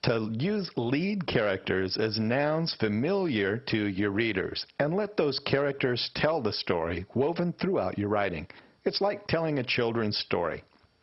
To use lead characters as nouns familiar to your readers and let those characters tell the story woven throughout your writing. It's like telling a children's story.